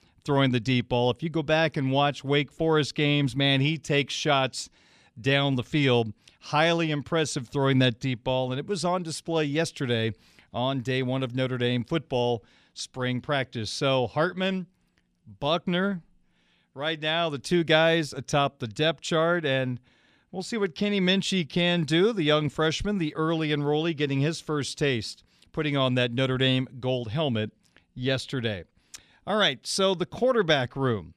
throwing the deep ball. If you go back and watch Wake Forest games, man, he takes shots down the field. Highly impressive throwing that deep ball and it was on display yesterday on day one of Notre Dame Football. Spring practice. So Hartman, Buckner, right now the two guys atop the depth chart, and we'll see what Kenny Minchie can do, the young freshman, the early enrollee getting his first taste, putting on that Notre Dame gold helmet yesterday. All right, so the quarterback room.